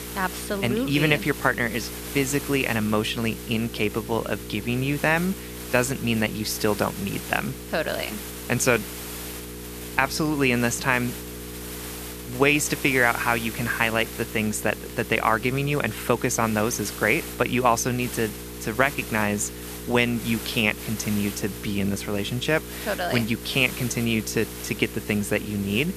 Absolutely. And even if your partner is physically and emotionally incapable of giving you them, doesn't mean that you still don't need them. Totally. And so absolutely in this time ways to figure out how you can highlight the things that that they are giving you and focus on those is great, but you also need to to recognize when you can't continue to be in this relationship. Totally. When you can't continue to to get the things that you need